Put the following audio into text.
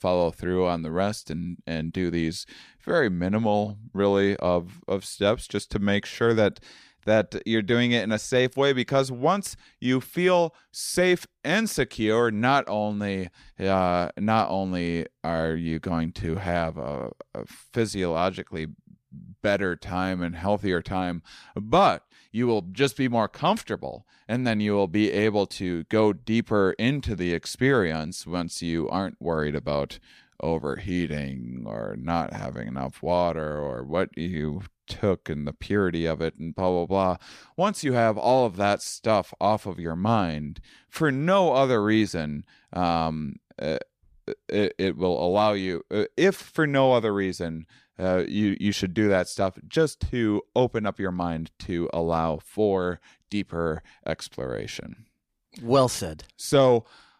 follow through on the rest and and do these very minimal, really of of steps just to make sure that that you 're doing it in a safe way, because once you feel safe and secure, not only uh, not only are you going to have a, a physiologically better time and healthier time, but you will just be more comfortable, and then you will be able to go deeper into the experience once you aren't worried about. Overheating, or not having enough water, or what you took and the purity of it, and blah blah blah. Once you have all of that stuff off of your mind, for no other reason, um, it, it will allow you, if for no other reason, uh, you you should do that stuff just to open up your mind to allow for deeper exploration. Well said. So